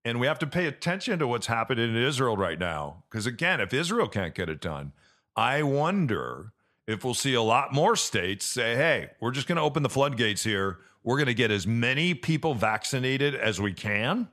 and we have to pay attention to what's happening in Israel right now. Because again, if Israel can't get it done, I wonder if we'll see a lot more states say hey we're just going to open the floodgates here we're going to get as many people vaccinated as we can